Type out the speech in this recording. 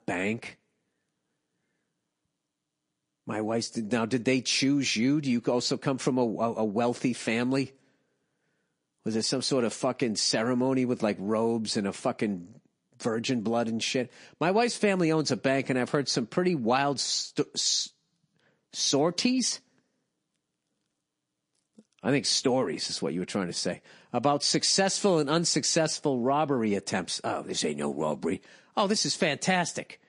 bank. My wife's did. Now, did they choose you? Do you also come from a, a wealthy family? Was there some sort of fucking ceremony with like robes and a fucking virgin blood and shit? My wife's family owns a bank, and I've heard some pretty wild st- st- sorties. I think stories is what you were trying to say about successful and unsuccessful robbery attempts oh this ain't no robbery oh this is fantastic